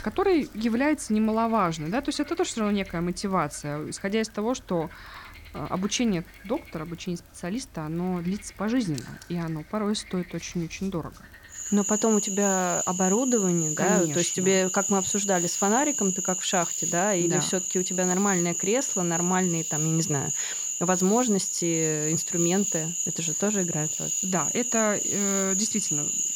который является немаловажным. Да? То есть это тоже все равно некая мотивация, исходя из того, что обучение доктора, обучение специалиста, оно длится пожизненно, и оно порой стоит очень-очень дорого. Но потом у тебя оборудование, да? Конечно. То есть тебе, как мы обсуждали с фонариком, ты как в шахте, да? Или да. все таки у тебя нормальное кресло, нормальные там, я не знаю, возможности, инструменты. Это же тоже играет роль. Да, это действительно